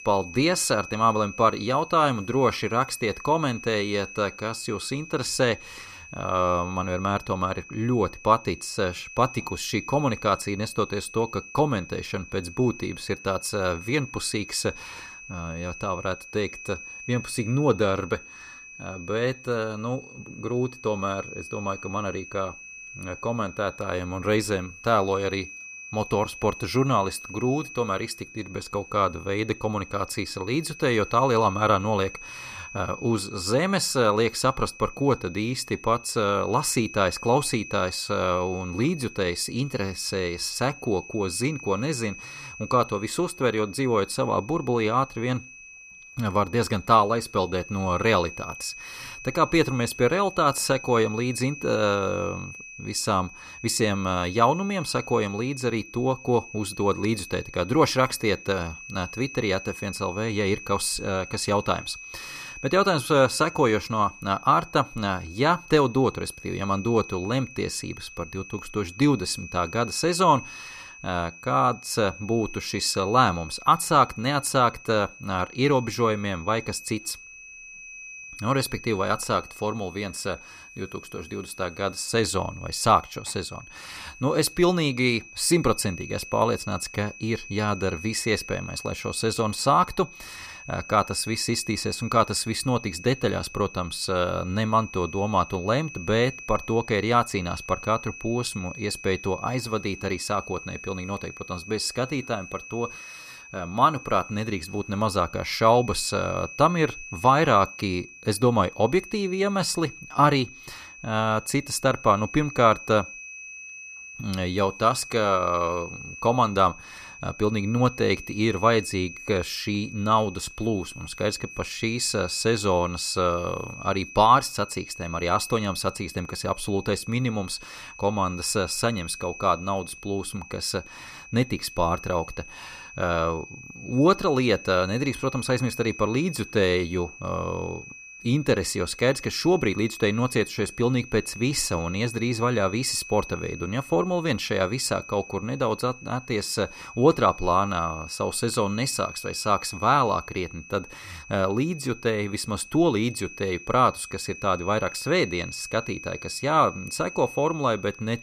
paldies ar tiem abiem par jautājumu. Droši vien rakstiet, komentējiet, kas jūs interesē. Man vienmēr ir ļoti paticis šī komunikācija, nestoties to, ka komentēšana pēc būtības ir tāds - vienpusīgs, ja tā varētu teikt, vienpusīga nodarba. Nu, grūti, tomēr es domāju, ka man arī kā. Komentētājiem un reizēm tēloju arī motorsporta žurnālistu grūti iztikt bez kaut kāda veida komunikācijas līdzekļiem, jo tā lielā mērā noliek uz zemes, liek saprast, par ko tieši pats latrads, klausītājs un līdzuteiksinteresējas seko, ko zina, ko nezina, un kā to visu uztver, jo dzīvojot savā burbulī, ātri vien var diezgan tālu aizpildīties no realitātes. Tā kā pieturamies pie realitātes, sekojam līdzi. Inter... Visām, visiem jaunumiem, sakojam, arī to, ko uzdod līdzi. Tāpat droši rakstiet, aptvert, aptvert, jau tā, ja ir kaut kas, kas jautājums. Bet jautājums, ko sekojoši no Ārta, ja tev dotu, respektīvi, ja man dotu lemtiesības par 2020. gada sezonu, kāds būtu šis lēmums? Atsākt, neatsākt ar ierobežojumiem vai kas cits? No, respektīvi, vai atsākt formuli 1,200 gadsimta sezonu, vai sākt šo sezonu. Nu, es esmu pilnīgi, simtprocentīgi es pārliecināts, ka ir jādara viss iespējamais, lai šo sezonu sāktu. Kā tas viss iztīsies, un kā tas viss notiks detaļās, protams, ne man to domāt un lemt, bet par to, ka ir jācīnās par katru posmu, iespēju to aizvadīt arī sākotnēji, pilnīgi noteikti, protams, bez skatītājiem par to. Manuprāt, nedrīkst būt ne mazākās šaubas. Tam ir vairāki, es domāju, objektīvi iemesli arī cita starpā. Nu, pirmkārt, Jau tas, ka komandām ir pilnīgi noteikti vajadzīga šī naudas plūsma. Skaidrs, ka pa šīs sezonas pāris sacīkstiem, arī astoņām sacīkstiem, kas ir absolūtais minimums, komandas saņems kaut kādu naudas plūsmu, kas netiks pārtraukta. Otra lieta, nedrīkst protams, aizmirst arī par līdzutēju. Interesējoties, ka šobrīd līdz tam ir iestrūgstība, jau tādā maz tāda situācija, ka pašai līdzi ir kaut kāda novietotā, jau tā nocietā otrā plānā, savu sezonu nesāks vai sāks vēlāk, krietni. Tad līdziutēji, atmazot to līdziutēju prātus, kas ir tādi vairāku svētdienas skatītāji, kas, jā, seko formulai, bet ne